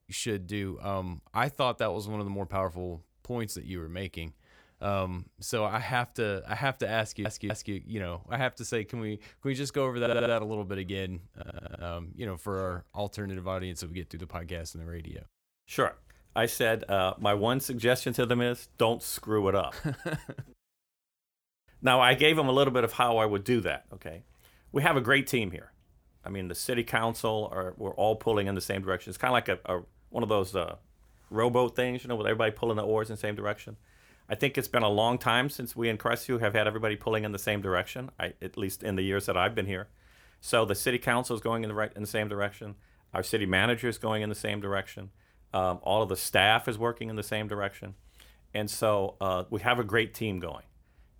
should do, um, I thought that was one of the more powerful points that you were making um so i have to i have to ask you you know i have to say can we can we just go over that a little bit again um you know for our alternative audience that we get through the podcast and the radio sure i said uh my one suggestion to them is don't screw it up now i gave them a little bit of how i would do that okay we have a great team here i mean the city council are we're all pulling in the same direction it's kind of like a, a one of those uh rowboat things you know with everybody pulling the oars in the same direction I think it's been a long time since we in Crestview have had everybody pulling in the same direction. I, at least in the years that I've been here, so the city council is going in the right in the same direction. Our city manager is going in the same direction. Um, all of the staff is working in the same direction, and so uh, we have a great team going.